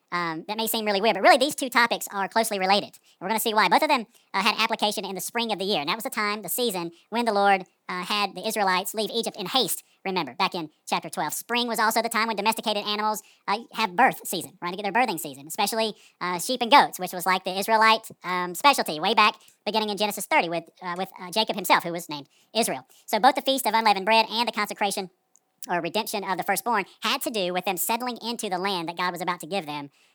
um, that may seem really weird but really these two topics are closely related and we're going to see why both of them uh, had application in the spring of the year and that was the time the season when the lord uh, had the israelites leave egypt in haste remember back in chapter 12 spring was also the time when domesticated animals uh, have birth season right to get their birthing season especially uh, sheep and goats which was like the israelite um, specialty way back Beginning in Genesis 30, with, uh, with uh, Jacob himself, who was named Israel. So, both the feast of unleavened bread and the consecration or redemption of the firstborn had to do with them settling into the land that God was about to give them.